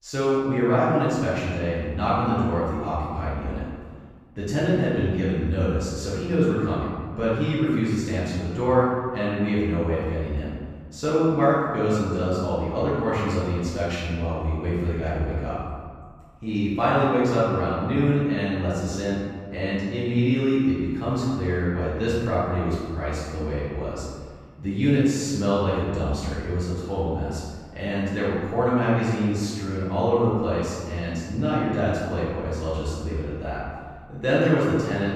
So we arrive on inspection day and knock on the door of the occupied unit. The tenant had been given notice, so he knows we're coming, but he refuses to answer the door, and we have no way of getting in. So Mark goes and does all the other portions of the inspection while we wait for the guy to wake up. He finally wakes up around noon and lets us in, and immediately it becomes clear why this property was priced the way it was. The unit smelled like a dumpster. It was a total mess. And there were porno magazines strewn all over the place, and not your dad's playboys. I'll just leave it at that. Then there was the tenant,